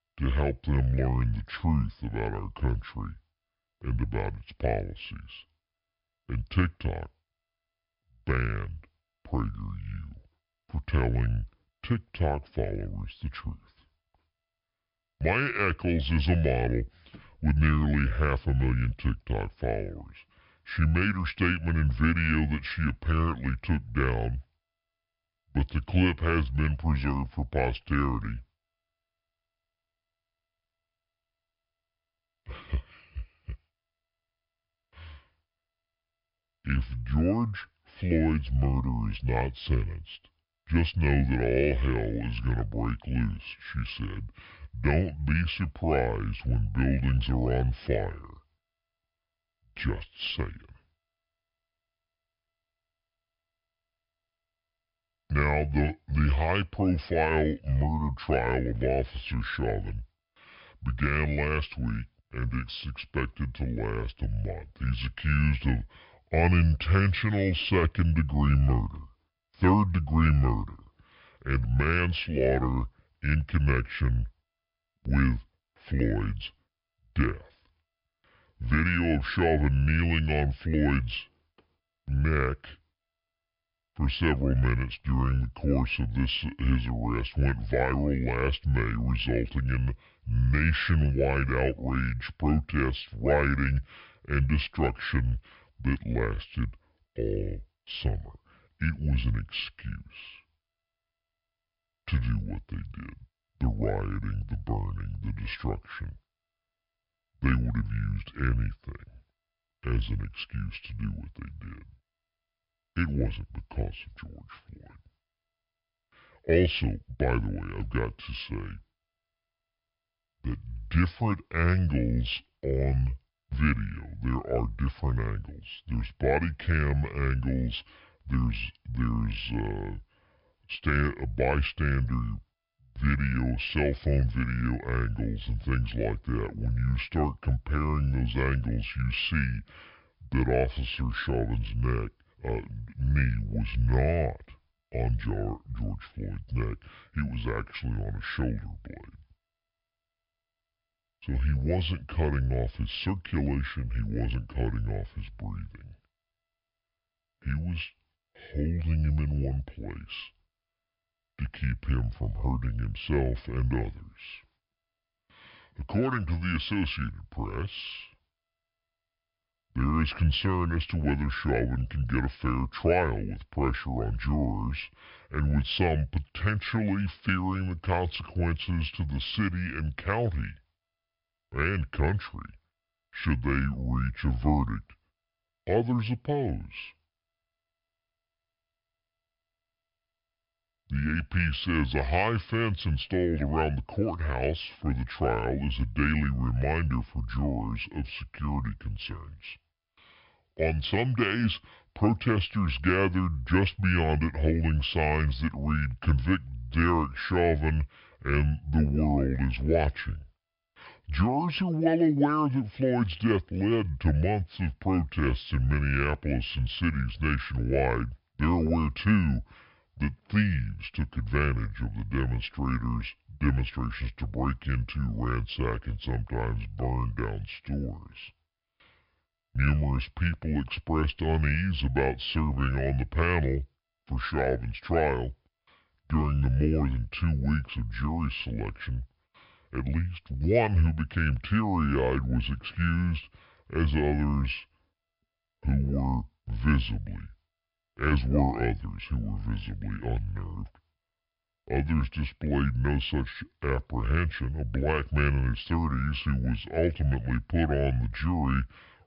to help them learn the truth about our country and about its policies. And TikTok banned Prager U for telling TikTok followers the truth. Maya Eccles is a model with nearly half a million TikTok followers. She made her statement in video that she apparently took down, but the clip has been preserved for posterity. if George Floyd's murder is not sentenced, just know that all hell is going to break loose, she said. Don't be surprised when buildings are on fire. Just saying now the, the high-profile murder trial of officer chauvin began last week and it's expected to last a month he's accused of unintentional second-degree murder third-degree murder and manslaughter in connection with floyd's death video of chauvin kneeling on floyd's neck for several minutes during the course of this, his arrest went viral last may resulting in nationwide outrage protests rioting and destruction that lasted all summer it was an excuse to do what they did the rioting the burning the destruction they would have used anything as an excuse to do what they did it wasn't because of george floyd also by the way i've got to say that different angles on video there are different angles there's body cam angles there's there's a, stand, a bystander Video, cell phone video angles and things like that. When you start comparing those angles, you see that Officer Chauvin's neck, uh, knee was not on George Floyd's neck. He was actually on a shoulder blade. So he wasn't cutting off his circulation. He wasn't cutting off his breathing. He was holding him in one place to keep him from hurting himself and others, according to the Associated Press. There is concern as to whether Chauvin can get a fair trial with pressure on jurors, and with some potentially fearing the consequences to the city and county and country should they reach a verdict. Others oppose. The AP says a high fence installed around the courthouse for the trial is a daily reminder for jurors of security concerns. On some days, protesters gathered just beyond it holding signs that read Convict Derek Chauvin and the World is Watching jurors are well aware that floyd's death led to months of protests in minneapolis and cities nationwide they're aware too that thieves took advantage of the demonstrators demonstrations to break into ransack and sometimes burn down stores. numerous people expressed unease about serving on the panel for chauvin's trial during the more than two weeks of jury selection at least one who became teary eyed was excused as others who were visibly as were others who were visibly unnerved others displayed no such apprehension a black man in his thirties who was ultimately put on the jury